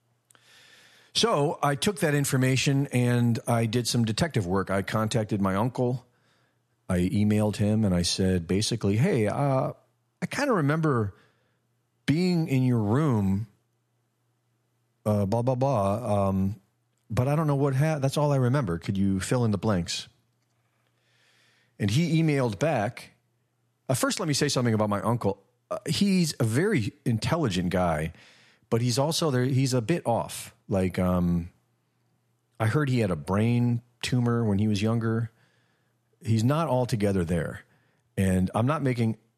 So I took that information and I did some detective work. I contacted my uncle. I emailed him and I said, basically, "Hey, uh, I kind of remember being in your room, uh, blah blah blah, um, but I don't know what. Ha- that's all I remember. Could you fill in the blanks?" And he emailed back. Uh, first, let me say something about my uncle. Uh, he's a very intelligent guy, but he's also there. He's a bit off. Like um, I heard, he had a brain tumor when he was younger. He's not altogether there. And I'm not making